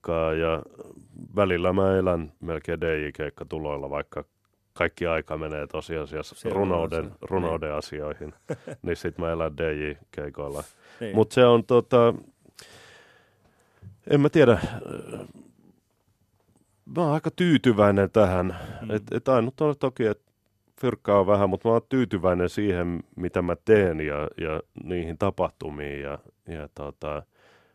ja välillä mä elän melkein DJ-keikka tuloilla, vaikka kaikki aika menee tosiasiassa runouden, runouden niin. asioihin. niin sit mä elän DJ-keikoilla. Niin. Mutta se on tota. En mä tiedä. Mä oon aika tyytyväinen tähän. Mm-hmm. Et, et ainut on toki, että fyrkkaa on vähän, mutta mä oon tyytyväinen siihen, mitä mä teen ja, ja niihin tapahtumiin. Ja, ja tota.